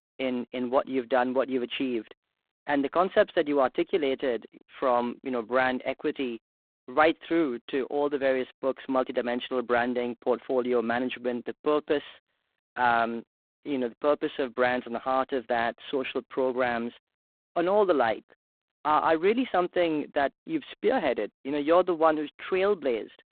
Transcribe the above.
in, in what you've done what you've achieved and the concepts that you articulated from you know brand equity right through to all the various books multidimensional branding portfolio management the purpose um you know the purpose of brands and the heart of that social programs and all the like are really something that you've spearheaded you know you're the one who's trailblazed